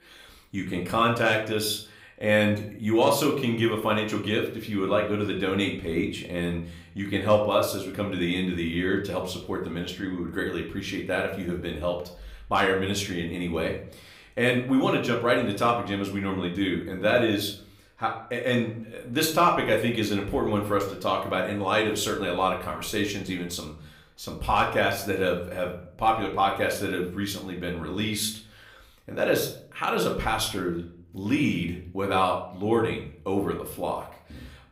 You can contact us and you also can give a financial gift if you would like go to the donate page and you can help us as we come to the end of the year to help support the ministry. We would greatly appreciate that if you have been helped by our ministry in any way and we want to jump right into the topic jim as we normally do and that is how, and this topic i think is an important one for us to talk about in light of certainly a lot of conversations even some some podcasts that have have popular podcasts that have recently been released and that is how does a pastor lead without lording over the flock mm-hmm.